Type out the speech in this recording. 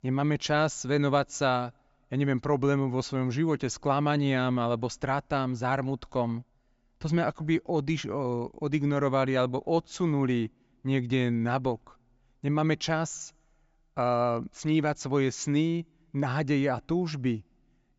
Nemáme čas venovať sa, ja neviem, problému vo svojom živote, sklamaniam alebo stratám, zármutkom. To sme akoby odiš, odignorovali alebo odsunuli niekde nabok. Nemáme čas uh, snívať svoje sny, nádeje a túžby.